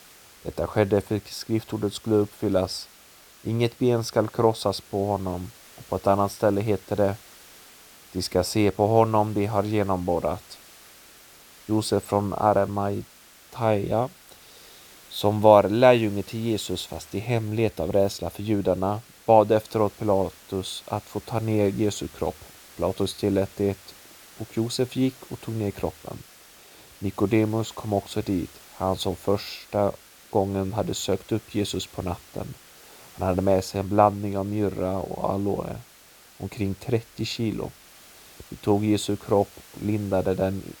Detta skedde för att skriftordet skulle uppfyllas. Inget ben skall krossas på honom och på ett annat ställe heter det De ska se på honom de har genomborrat. Josef från aramai som var lärjunge till Jesus fast i hemlighet av rädsla för judarna, bad efteråt Pilatus att få ta ner Jesu kropp. Pilatus tillät det och Josef gick och tog ner kroppen. Nicodemus kom också dit, han som första gången hade sökt upp Jesus på natten. Han hade med sig en blandning av myrra och aloe, omkring 30 kilo. De tog Jesu kropp och lindade den